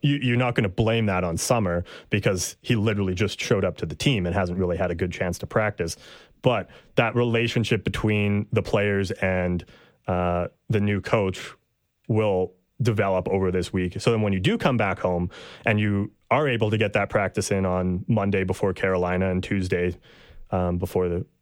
you you're not going to blame that on summer because he literally just showed up to the team and hasn't really had a good chance to practice, but that relationship between the players and uh, the new coach will develop over this week so then when you do come back home and you are able to get that practice in on monday before carolina and tuesday um, before